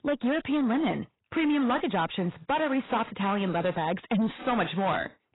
like European linen, premium luggage options, buttery soft Italian leather bags, and so much more.